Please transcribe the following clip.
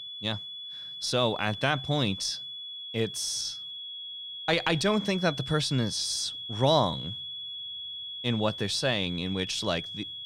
Yeah. So at that point, it's I, I don't think that the person is wrong in what they're saying, in which like the